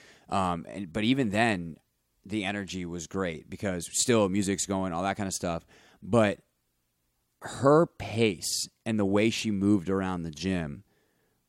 Um, and but even then, the energy was great because still music's going, all that kind of stuff. But her pace and the way she moved around the gym